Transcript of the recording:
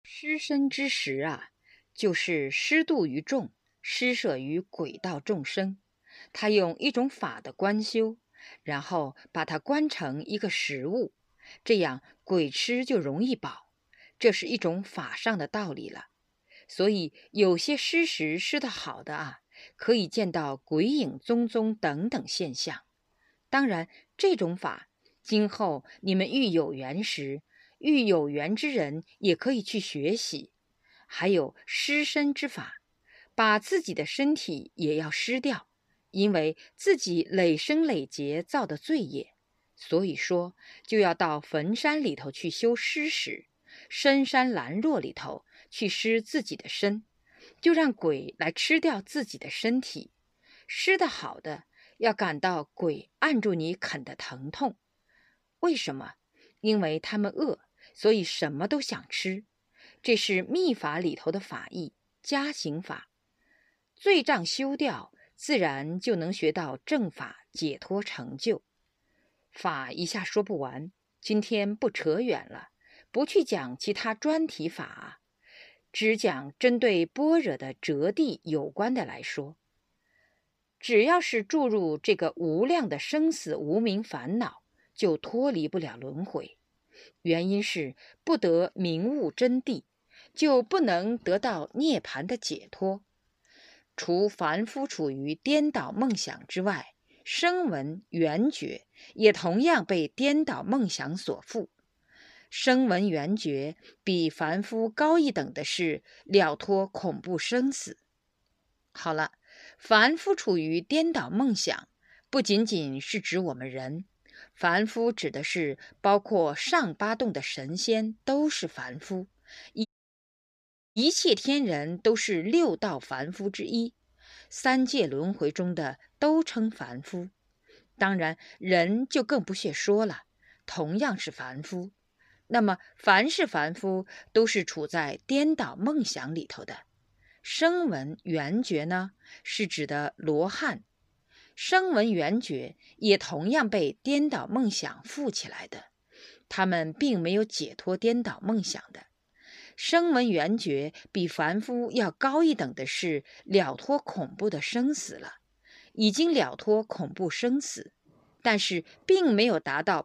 施身之实啊，就是施度于众，施舍于鬼道众生，他用一种法的观修，然后把它观成一个食物，这样鬼吃就容易饱，这是一种法上的道理了。所以有些施食施的好的啊，可以见到鬼影踪踪等等现象。当然，这种法今后你们遇有缘时，遇有缘之人也可以去学习。还有失身之法，把自己的身体也要失掉，因为自己累生累劫造的罪业，所以说就要到坟山里头去修失时，深山兰若里头。去湿自己的身，就让鬼来吃掉自己的身体。湿的好的，要感到鬼按住你啃的疼痛。为什么？因为他们饿，所以什么都想吃。这是密法里头的法意，加刑法。罪障修掉，自然就能学到正法，解脱成就。法一下说不完，今天不扯远了，不去讲其他专题法。只讲针对般若的折地有关的来说，只要是注入这个无量的生死无名烦恼，就脱离不了轮回。原因是不得明悟真谛，就不能得到涅盘的解脱。除凡夫处于颠倒梦想之外，声闻缘觉也同样被颠倒梦想所缚。生闻缘觉比凡夫高一等的是了脱恐怖生死。好了，凡夫处于颠倒梦想，不仅仅是指我们人，凡夫指的是包括上八洞的神仙都是凡夫，一切天人都是六道凡夫之一，三界轮回中的都称凡夫。当然，人就更不屑说了，同样是凡夫。那么，凡是凡夫都是处在颠倒梦想里头的。声闻缘觉呢，是指的罗汉，声闻缘觉也同样被颠倒梦想缚起来的，他们并没有解脱颠倒梦想的。声闻缘觉比凡夫要高一等的是了脱恐怖的生死了，已经了脱恐怖生死。但是并没有达到